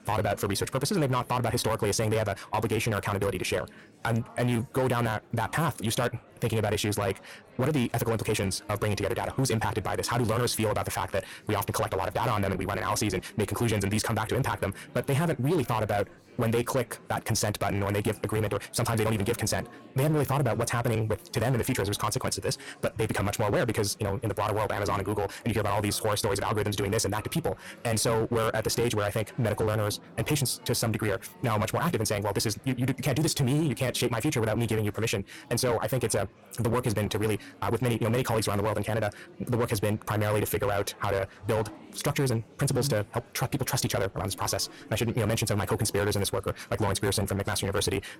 thought about for research purposes, and they've not thought about historically as saying they have an obligation or accountability to share? And and you go down that that path, you start. Thinking about issues like what are the ethical implications of bringing together data? Who's impacted by this? How do learners feel about the fact that we often collect a lot of data on them and we run analyses and make conclusions and these come back to impact them? But they haven't really thought about when they click that consent button or when they give agreement or sometimes they don't even give consent. They haven't really thought about what's happening with, to them in the future as a consequence of this, but they've become much more aware because, you know, in the broader world, Amazon and Google, and you hear about all these horror stories of algorithms doing this and that to people. And so we're at the stage where I think medical learners and patients to some degree are now much more active in saying, well, this is, you, you, do, you can't do this to me. You can't shape my future without me giving you permission. And so I think it's a, the work has been to really uh, with many you know many colleagues around the world in canada the work has been primarily to figure out how to build structures and Principles mm-hmm. to help tr- people trust each other around this process, and I should, you know, mention some of my co-conspirators in this work, or like Lawrence Grierson from McMaster University,